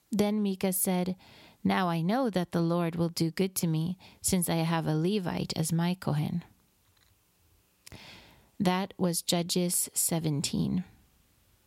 Then Micah said, Now I know that the Lord will do good to me, since I have a Levite as my Kohen. That was Judges 17.